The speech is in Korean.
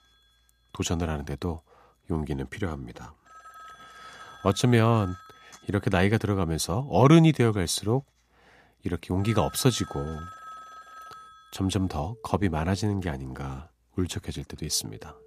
도전을 하는데도 용기는 필요합니다. 어쩌면 이렇게 나이가 들어가면서 어른이 되어 갈수록 이렇게 용기가 없어지고, 점점 더 겁이 많아지는 게 아닌가 울적해질 때도 있습니다.